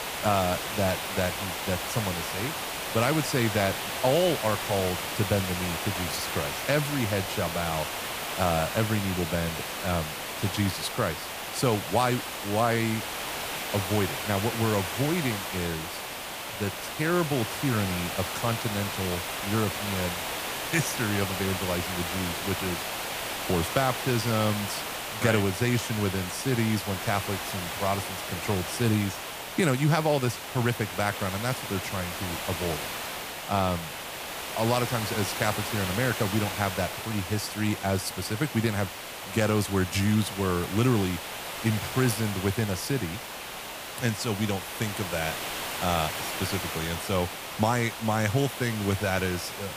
uh that that he's that someone is saved but i would say that all are called to bend the knee to jesus christ every head shall bow uh every knee will bend um to jesus christ so why why avoid it now what we're avoiding is the terrible tyranny of continental european history of evangelizing the jews which is forced baptisms Ghettoization right. within cities when Catholics and Protestants controlled cities, you know, you have all this horrific background, and that's what they're trying to avoid. Um, a lot of times, as Catholics here in America, we don't have that prehistory as specific. We didn't have ghettos where Jews were literally imprisoned within a city, and so we don't think of that uh specifically. And so my my whole thing with that is